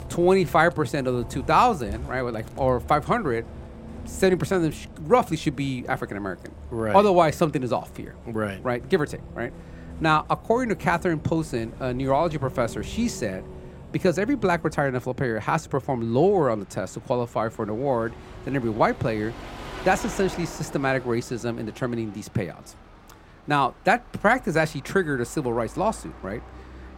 mm-hmm. 25% of the 2,000, right, like or 500, 70% of them roughly should be African American. Right. Otherwise, something is off here. Right. Right. Give or take. Right. Now, according to Catherine Posen, a neurology professor, she said, because every black retired NFL player has to perform lower on the test to qualify for an award than every white player. That's essentially systematic racism in determining these payouts. Now, that practice actually triggered a civil rights lawsuit, right?